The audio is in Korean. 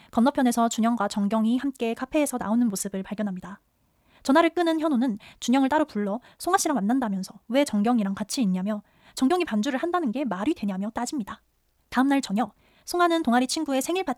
건너편에서 준영과 정경이 함께 카페에서 나오는 모습을 발견합니다. 전화를 끄는 현우는 준영을 따로 불러 송아 씨랑 만난다면서 왜 정경이랑 같이 있냐며 정경이 반주를 한다는 게 말이 되냐며 따집니다. 다음 날 저녁, 송아는 동아리 친구의